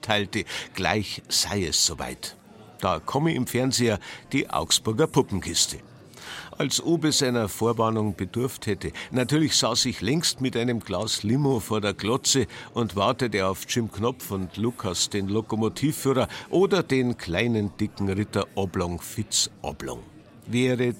gleich sei es soweit. Da komme im Fernseher die Augsburger Puppenkiste. Als ob es einer Vorwarnung bedurft hätte. Natürlich saß ich längst mit einem Glas Limo vor der Glotze und wartete auf Jim Knopf und Lukas, den Lokomotivführer oder den kleinen dicken Ritter Oblong Fitz Oblong. Wäre